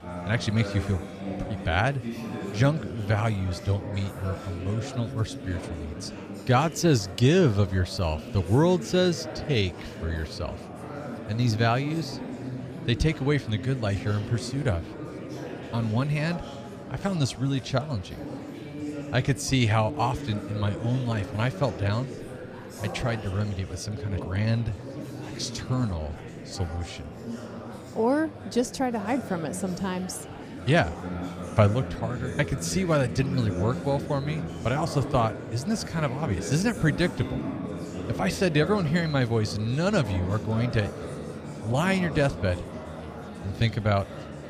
and actually makes you feel pretty bad. Junk values don't meet your emotional or spiritual needs. God says give of yourself. The world says take for yourself. And these values, they take away from the good life you're in pursuit of. On one hand, I found this really challenging. I could see how often in my own life, when I felt down, I tried to remedy it with some kind of grand external solution. Or just try to hide from it sometimes. Yeah. If I looked harder, I could see why that didn't really work well for me. But I also thought, isn't this kind of obvious? Isn't it predictable? If I said to everyone hearing my voice, none of you are going to lie in your deathbed and think about